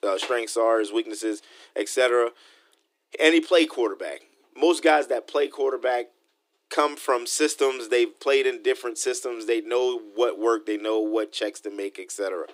strengths are, his weaknesses, et cetera. And he played quarterback. Most guys that play quarterback come from systems. They've played in different systems. They know what work. They know what checks to make, etc.